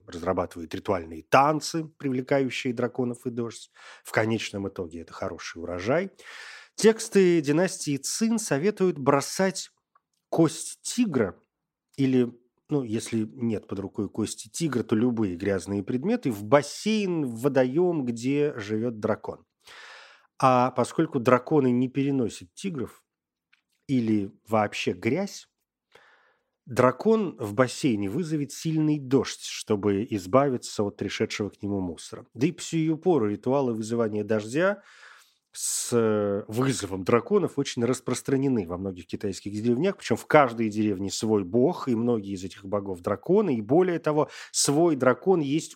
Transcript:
разрабатывают ритуальные танцы, привлекающие драконов и дождь. В конечном итоге это хороший урожай. Тексты династии Цин советуют бросать кость тигра или ну, если нет под рукой кости тигра, то любые грязные предметы, в бассейн, в водоем, где живет дракон. А поскольку драконы не переносят тигров или вообще грязь, Дракон в бассейне вызовет сильный дождь, чтобы избавиться от пришедшего к нему мусора. Да и по всю ее пору ритуалы вызывания дождя с вызовом драконов очень распространены во многих китайских деревнях, причем в каждой деревне свой бог, и многие из этих богов драконы, и более того, свой дракон